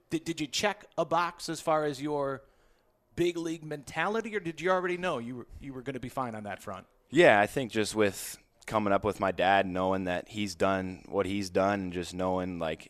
did, did you check a box as far as your big league mentality or did you already know you were, you were going to be fine on that front yeah i think just with coming up with my dad knowing that he's done what he's done and just knowing like